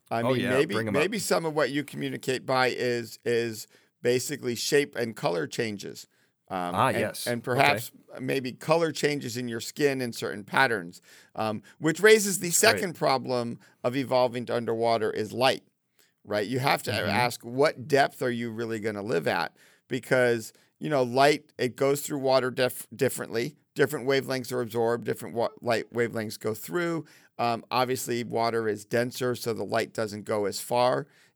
I oh, mean, yeah. maybe maybe up. some of what you communicate by is is basically shape and color changes. Um, ah, and, yes. and perhaps okay. maybe color changes in your skin in certain patterns, um, which raises the That's second great. problem of evolving to underwater is light right you have, to, have right. to ask what depth are you really going to live at because you know light it goes through water def- differently different wavelengths are absorbed different wa- light wavelengths go through um, obviously water is denser so the light doesn't go as far